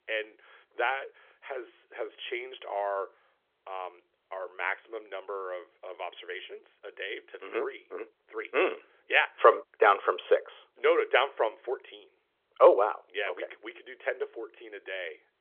and that has has changed our um our maximum number of of observations a day to 3 mm-hmm. 3 mm. yeah from down from 6 no, no down from 14 oh wow yeah okay. we, we could do 10 to 14 a day